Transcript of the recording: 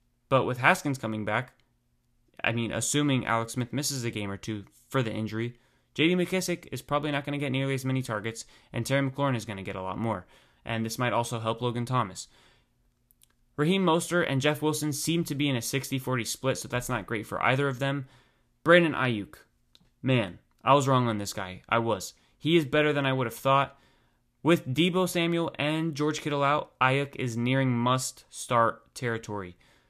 But with Haskins coming back, I mean, assuming Alex Smith misses a game or two for the injury, JD McKissick is probably not going to get nearly as many targets, and Terry McLaurin is going to get a lot more. And this might also help Logan Thomas. Raheem Moster and Jeff Wilson seem to be in a 60-40 split, so that's not great for either of them. Brandon Ayuk, man. I was wrong on this guy. I was. He is better than I would have thought. With Debo Samuel and George Kittle out, Ayuk is nearing must start territory.